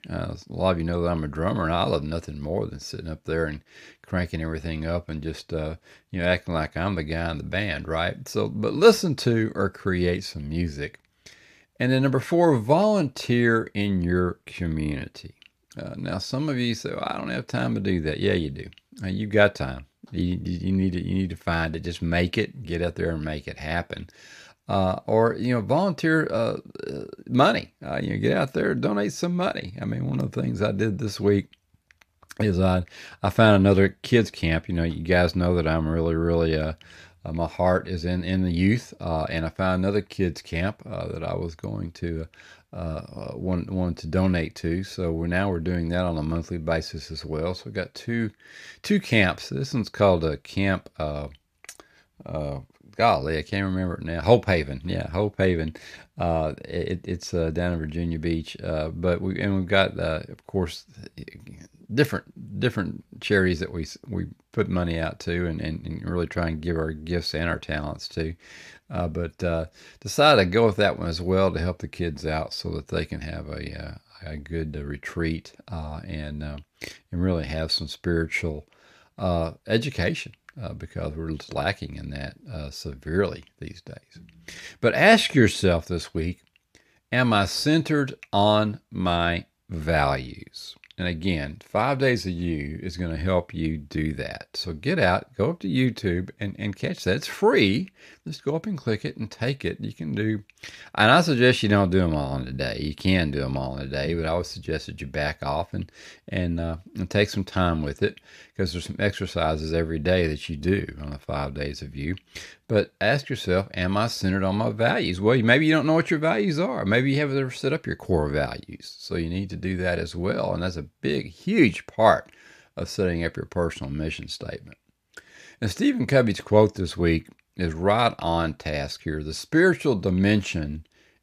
a lot of you know that I'm a drummer, and I love nothing more than sitting up there and cranking everything up and just uh, you know acting like I'm the guy in the band, right? So, but listen to or create some music, and then number four, volunteer in your community. Uh, now, some of you say, well, "I don't have time to do that." Yeah, you do. Uh, you've got time. You, you need to you need to find it. Just make it. Get out there and make it happen. Uh, or you know, volunteer uh, money. Uh, you know, get out there, donate some money. I mean, one of the things I did this week is I I found another kids camp. You know, you guys know that I'm really, really. Uh, uh, my heart is in, in the youth. Uh, and I found another kids camp uh, that I was going to uh, uh, want, want to donate to. So we now we're doing that on a monthly basis as well. So we've got two two camps. This one's called a camp. Uh, uh, Golly, I can't remember it now. Hope Haven. Yeah, Hope Haven. Uh, it, it's uh, down in Virginia Beach. Uh, but we, And we've got, uh, of course, different different charities that we, we put money out to and, and, and really try and give our gifts and our talents to. Uh, but uh, decided to go with that one as well to help the kids out so that they can have a, a good a retreat uh, and, uh, and really have some spiritual uh, education. Uh, because we're lacking in that uh, severely these days. But ask yourself this week Am I centered on my values? And again, five days of you is going to help you do that. So get out, go up to YouTube and, and catch that. It's free. Just go up and click it and take it. You can do, and I suggest you don't do them all in a day. You can do them all in a day, but I always suggest that you back off and, and, uh, and take some time with it because there's some exercises every day that you do on the five days of you. But ask yourself, am I centered on my values? Well, maybe you don't know what your values are. Maybe you haven't ever set up your core values. So you need to do that as well. And that's a big, huge part of setting up your personal mission statement. And Stephen Covey's quote this week is right on task here. The spiritual dimension